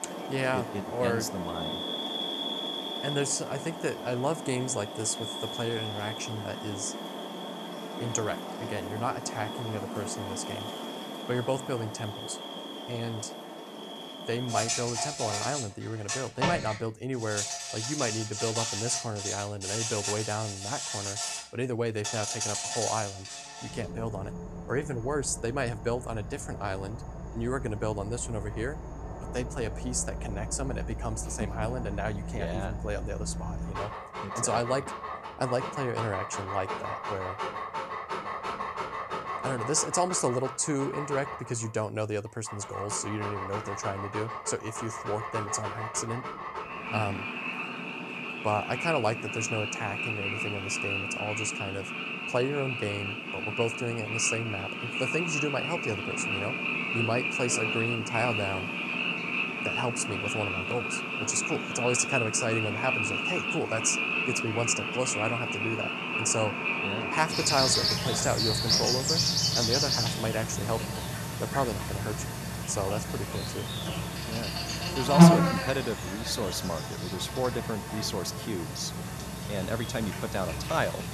Yeah, it, it or, ends the mine. And there's, I think that I love games like this with the player interaction that is indirect again you're not attacking the other person in this game but you're both building temples and they might build a temple on an island that you were going to build they might not build anywhere like you might need to build up in this corner of the island and they build way down in that corner but either way they've now taken up the whole island you can't build on it or even worse they might have built on a different island and you are going to build on this one over here but they play a piece that connects them and it becomes the same island and now you can't yeah. even play on the other spot you know exactly. and so i like i like player interaction like that where i don't know this it's almost a little too indirect because you don't know the other person's goals so you don't even know what they're trying to do so if you thwart them it's on accident mm-hmm. um, but i kind of like that there's no attacking or anything in this game it's all just kind of play your own game but we're both doing it in the same map and the things you do might help the other person you know you might place a green tile down that helps me with one of my goals which is cool it's always kind of exciting when that happens you're like hey cool that's gets me one step closer i don't have to do that and so yeah half the tiles that get placed out you have control over and the other half might actually help you they're probably not going to hurt you so that's pretty cool too yeah there's also a competitive resource market where there's four different resource cubes and every time you put down a tile